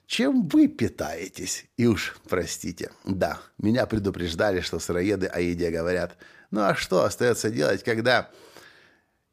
Чем вы питаетесь? И уж простите, да, меня предупреждали, что сыроеды о еде говорят. Ну а что остается делать, когда